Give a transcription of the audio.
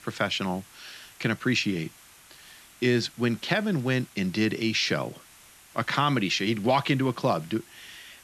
professional can appreciate is when Kevin went and did a show, a comedy show, he'd walk into a club do,